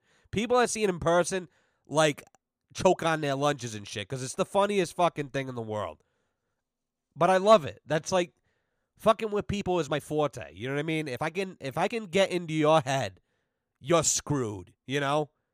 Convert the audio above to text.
People that see it in person like choke on their lunches and shit because it's the funniest fucking thing in the world. But I love it. That's like fucking with people is my forte. You know what I mean? If I can, if I can get into your head, you're screwed. You know,